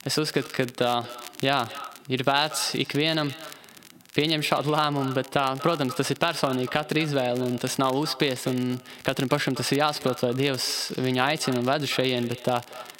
es uzskatu, ka ja, ir vērts ikvienam. Pieņemt šādu lēmumu, bet, tā, protams, tas ir personīgi. Katra izvēle, un tas nav uzspiests, un katram pašam tas ir jāzina, vai Dievs viņu aicina un ved uz ejiet, bet tā,